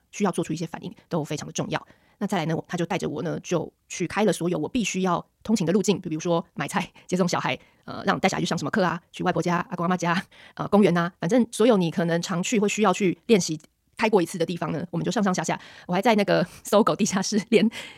需要做出一些反应，都非常的重要。那再来呢，我他就带着我呢，就去开了所有我必须要。通勤的路径，比如说买菜、接送小孩，呃，让带小孩去上什么课啊，去外婆家、阿公阿妈家，呃，公园啊反正所有你可能常去或需要去练习开过一次的地方呢，我们就上上下下。我还在那个搜狗地下室练